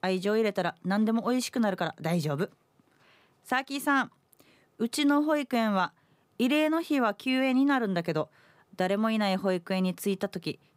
愛情を入れたら何でも美味しくなるから大丈夫サーキーさんうちの保育園は慰霊の日は休園になるんだけど誰もいない保育園に着いた時